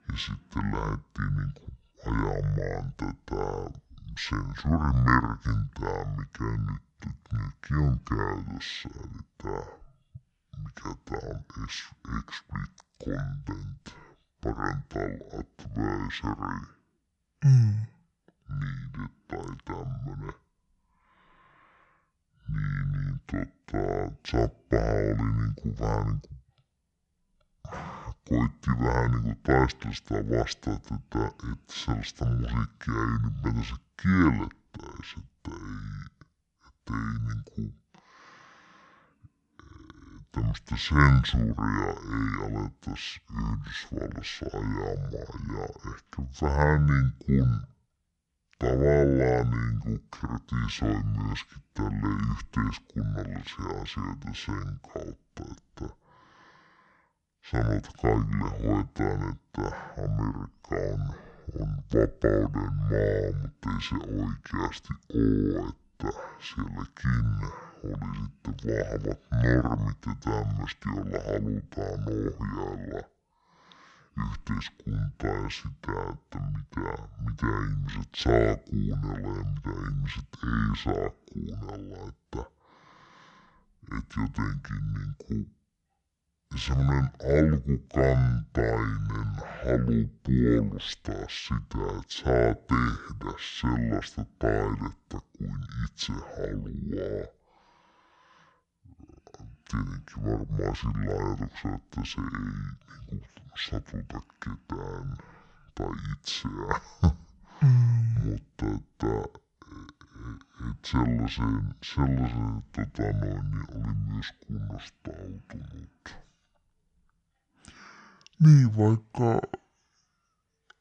ja sitten lähdettiin niin kuin, ajamaan tätä sensuurimerkintää, mikä nyt, nytkin on käytössä, eli tämä, mikä tämä on, explicit Content, Parental Advisory, mm. need, tai tämmöinen. Niin, niin tota, Zappahan oli niin kuin, vähän niin kuin, koitti vähän niin kuin, taistella sitä vastaan, että, että, että sellaista musiikkia ei ylipäätänsä kiellettäisi, että ei, että ei niin kuin, tämmöistä sensuuria ei alettaisi Yhdysvallassa ajamaan, ja ehkä vähän niin kuin Tavallaan niin kuin kritisoi myöskin yhteiskunnallisia asioita sen kautta, että sanot kaikille hoetaan, että Amerikka on, on vapauden maa, mutta ei se oikeasti ole, että sielläkin oli sitten vahvat normit ja tämmöistä, joilla halutaan ohjailla yhteiskuntaa ja sitä, että mitä, mitä ihmiset saa kuunnella ja mitä ihmiset ei saa kuunnella, että, että jotenkin niin semmoinen alkukantainen halu puolustaa sitä, että saa tehdä sellaista taidetta kuin itse haluaa. Tietenkin varmaan sillä ajatuksella, että se ei niin kuin, satuta ketään tai itseään, mm. mutta että et, et sellaisen, sellaisen tota noin, niin oli myös kunnostautunut. Niin, vaikka